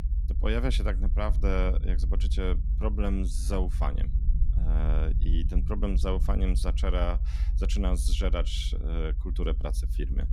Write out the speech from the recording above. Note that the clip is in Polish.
to pojawia się tak naprawdę, jak zobaczycie, problem z zaufaniem. I ten problem z zaufaniem zaczyna zżerać kulturę pracy w firmie.